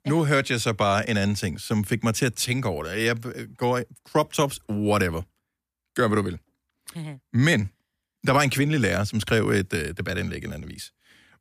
Nu ja. hørte jeg så bare en anden ting som fik mig til at tænke over det. Jeg går crop tops whatever. Gør hvad du vil. Men der var en kvindelig lærer som skrev et debatindlæg en anden vis.